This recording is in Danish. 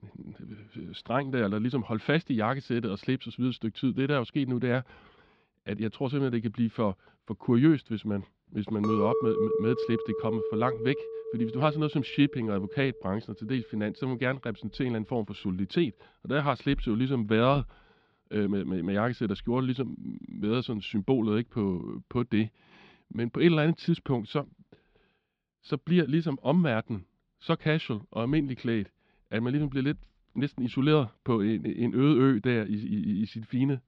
streng der, eller ligesom hold fast i jakkesættet og slips og så videre et stykke tid. Det der er jo sket nu, det er, at jeg tror simpelthen, at det kan blive for, for kuriøst, hvis man, hvis man møder op med, med, med et slips, det kommer for langt væk. Fordi hvis du har sådan noget som shipping og advokatbranchen og til dels finans, så må du gerne repræsentere en eller anden form for soliditet. Og der har slips jo ligesom været øh, med, med, med jakkesæt og skjorte, ligesom været sådan symbolet ikke, på, på det. Men på et eller andet tidspunkt, så, så bliver ligesom omverdenen så casual og almindelig klædt, at man ligesom bliver lidt næsten isoleret på en, en øde ø der i, i, i sit fine